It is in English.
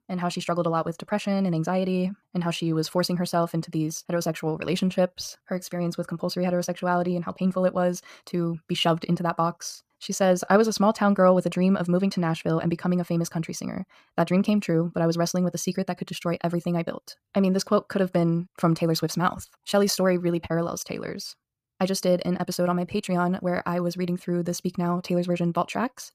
and how she struggled a lot with depression and anxiety and how she was forcing herself into these heterosexual relationships, her experience with compulsory heterosexuality, and how painful it was to be shoved into that box. She says, I was a small town girl with a dream of moving to Nashville and becoming a famous country singer. That dream came true, but I was wrestling with a secret that could destroy everything I built. I mean, this quote could have been from Taylor Swift's mouth. Shelley's story really parallels Taylor's. I just did an episode on my Patreon where I was reading through the Speak Now Taylor's Version Vault tracks.